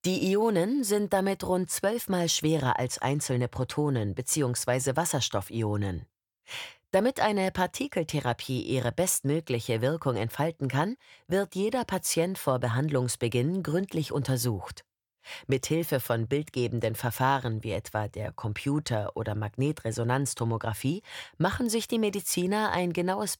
die ionen sind damit rund zwölfmal schwerer als einzelne protonen bzw wasserstoffionen. damit eine partikeltherapie ihre bestmögliche wirkung entfalten kann wird jeder patient vor behandlungsbeginn gründlich untersucht. Mit Hilfe von bildgebenden Verfahren wie etwa der Computer- oder Magnetresonanztomographie machen sich die Mediziner ein genaues